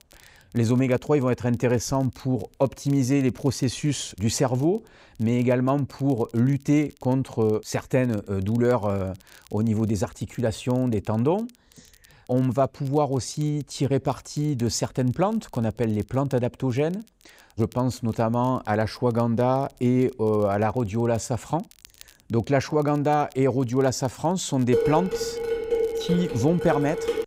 Les oméga-3, ils vont être intéressants pour optimiser les processus du cerveau, mais également pour lutter contre certaines douleurs au niveau des articulations, des tendons. On va pouvoir aussi tirer parti de certaines plantes qu'on appelle les plantes adaptogènes. Je pense notamment à la chouaganda et euh, à la rhodiola safran. Donc la chouaganda et la rhodiola safran sont des plantes qui vont permettre